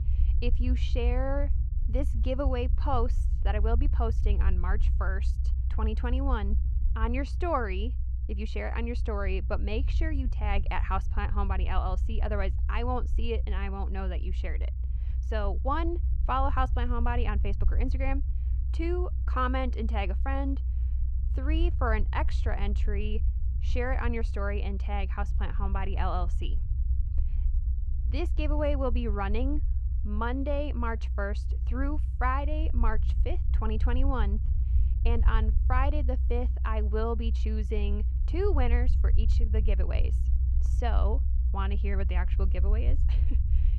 if you share this giveaway post that I will be posting on March 1st, 2021, on your story. If you share it on your story, but make sure you tag at Houseplant Homebody LLC. Otherwise, I won't see it and I won't know that you shared it. So, one, follow Houseplant Homebody on Facebook or Instagram. Two, comment and tag a friend. Three, for an extra entry, share it on your story and tag Houseplant Homebody LLC. This giveaway will be running Monday, March 1st through Friday, March 5th, 2021. And on Friday, the 5th, I will be choosing two winners for each of the giveaways. So, wanna hear what the actual giveaway is?